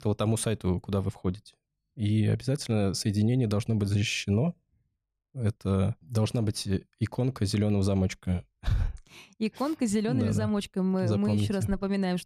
тому сайту, куда вы входите. И обязательно соединение должно быть защищено. Это должна быть иконка зеленого замочка. Иконка зеленого да, замочка. Мы, мы еще раз напоминаем,